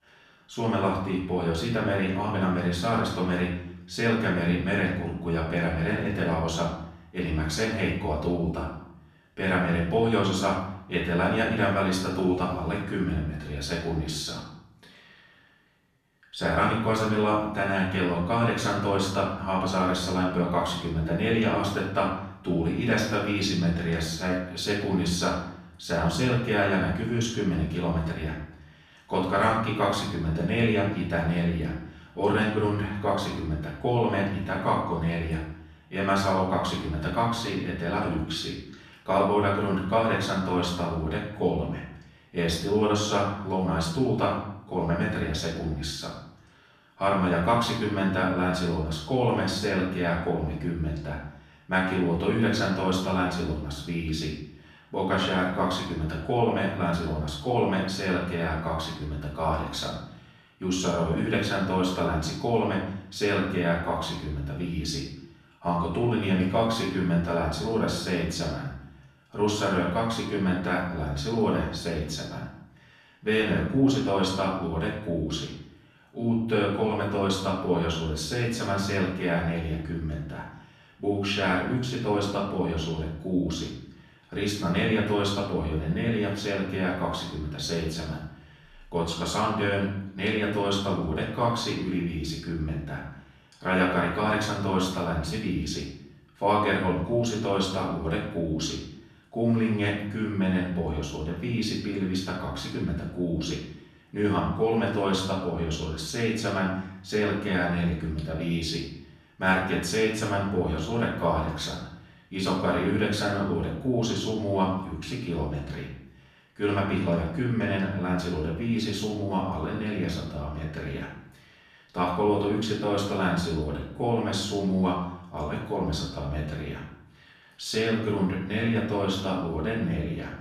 lahti Pohjois-Itämeri, Ahvenanmeri, Saaristomeri, Selkämeri, Merenkurkku ja Perämeren eteläosa enimmäkseen heikkoa tuulta. Perämeren pohjoisosa etelän ja idän välistä tuulta alle 10 metriä sekunnissa. Säärannikkoasemilla tänään kello 18, Haapasaaressa lämpöä 24 astetta, tuuli idästä 5 metriä sekunnissa, sää on selkeää ja näkyvyys 10 kilometriä. Kotkarankki 24, itä 4, Orrengrund 23, itä 2 4, Emäsalo 22, etelä 1, Kalbodagrund 18, luode 3, luodossa lounaistuulta 3 metriä sekunnissa. Harmaja 20, länsi 3, Selkeää 30, Mäkiluoto 19, länsi 5, Bokasjär 23, länsi 3, Selkeää 28, Jussaro 19, Länsi 3, Selkeää 25, Hanko Tulliniemi 20, länsi 7, Russarö 20, länsi 7, Veenö 16, Luode 6. Uuttö 13, Pohjoisluode 7, Selkeää 40. Bokshär 11, Pohjoisluode 6. Ristna 14, Pohjoinen 4, Selkeää 27. Kotska Sandöön 14, Luode 2, Yli 50. Rajakari 18, Länsi 5. Fagerholm 16, Luode 6. Kumlinge 10, Pohjoisluode 5, Pilvistä 26. Nyham 13, Pohjoisuudes 7, Selkeää 45, Märket 7, Pohjoisuudes 8, Isokari 9, Luode 6, Sumua 1 km. Kylmäpihlaja 10, Länsiluode 5, Sumua alle 400 metriä. Tahkoluoto 11, Länsiluode 3, Sumua alle 300 metriä. Selgrund 14, Luode 4.